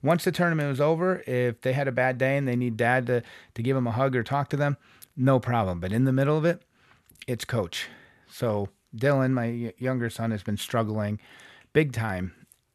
Once the tournament is over, if they had a bad day and they need dad to, to give them a hug or talk to them, no problem. But in the middle of it, it's coach. So, Dylan, my younger son, has been struggling big time.